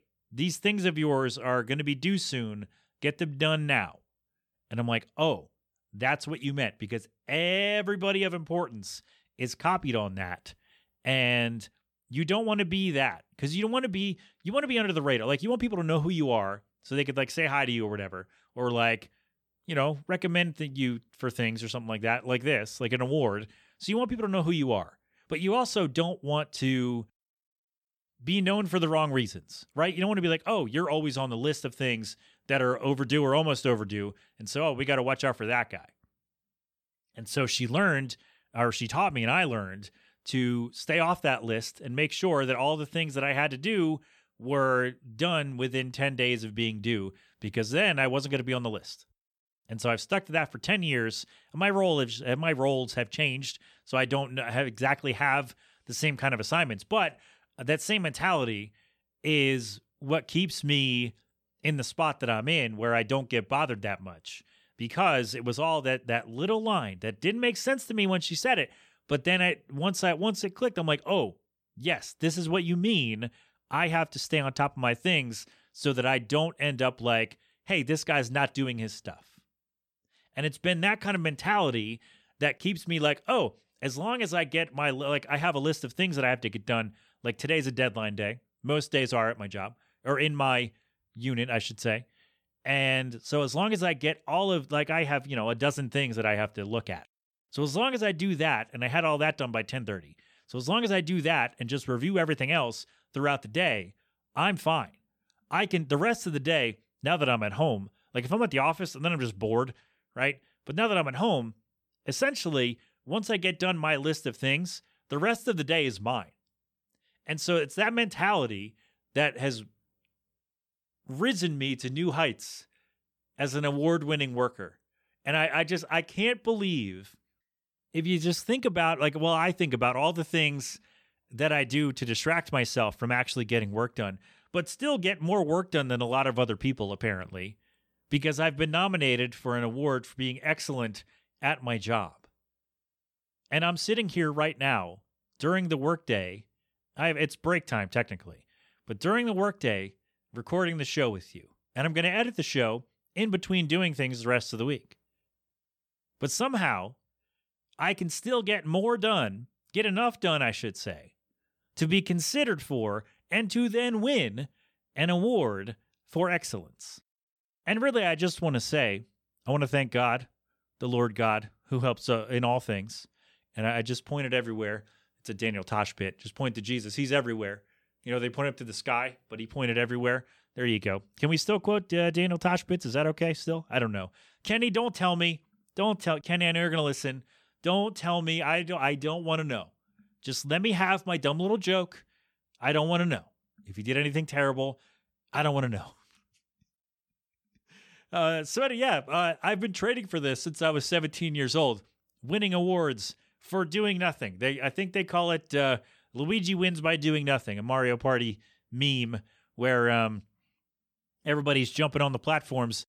these things of yours are going to be due soon get them done now and i'm like oh that's what you meant because everybody of importance is copied on that and you don't want to be that cuz you don't want to be you want to be under the radar like you want people to know who you are so they could like say hi to you or whatever or like you know recommend th- you for things or something like that like this like an award so you want people to know who you are but you also don't want to be known for the wrong reasons, right? You don't want to be like, oh, you're always on the list of things that are overdue or almost overdue. And so oh, we got to watch out for that guy. And so she learned, or she taught me, and I learned to stay off that list and make sure that all the things that I had to do were done within 10 days of being due, because then I wasn't going to be on the list. And so I've stuck to that for 10 years. And my role have, my roles have changed. So I don't have exactly have the same kind of assignments. But that same mentality is what keeps me in the spot that I'm in where I don't get bothered that much because it was all that that little line that didn't make sense to me when she said it. But then I once I, once it clicked, I'm like, oh, yes, this is what you mean. I have to stay on top of my things so that I don't end up like, hey, this guy's not doing his stuff. And it's been that kind of mentality that keeps me like, oh, as long as I get my like I have a list of things that I have to get done, like today's a deadline day. Most days are at my job or in my unit, I should say. And so as long as I get all of like I have, you know, a dozen things that I have to look at. So as long as I do that and I had all that done by 10:30. So as long as I do that and just review everything else throughout the day, I'm fine. I can the rest of the day now that I'm at home. Like if I'm at the office and then I'm just bored. Right. But now that I'm at home, essentially, once I get done my list of things, the rest of the day is mine. And so it's that mentality that has risen me to new heights as an award winning worker. And I, I just, I can't believe if you just think about, like, well, I think about all the things that I do to distract myself from actually getting work done, but still get more work done than a lot of other people, apparently because i've been nominated for an award for being excellent at my job and i'm sitting here right now during the workday i it's break time technically but during the workday recording the show with you and i'm going to edit the show in between doing things the rest of the week but somehow i can still get more done get enough done i should say to be considered for and to then win an award for excellence and really I just want to say I want to thank God the Lord God who helps uh, in all things and I, I just pointed everywhere it's a Daniel Tosh bit. just point to Jesus he's everywhere you know they point up to the sky but he pointed everywhere there you go can we still quote uh, Daniel Tosh bits? is that okay still I don't know Kenny don't tell me don't tell Kenny and you're going to listen don't tell me I don't I don't want to know just let me have my dumb little joke I don't want to know if he did anything terrible I don't want to know uh, so yeah, uh, I've been trading for this since I was 17 years old, winning awards for doing nothing. They I think they call it uh, Luigi wins by doing nothing, a Mario Party meme where um, everybody's jumping on the platforms